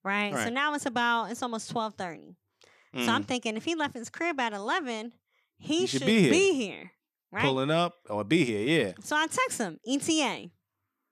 right. So now it's about it's almost twelve thirty. Mm. So I'm thinking, if he left his crib at eleven. He, he should, should be here. Be here right? Pulling up or be here, yeah. So I text him, ETA.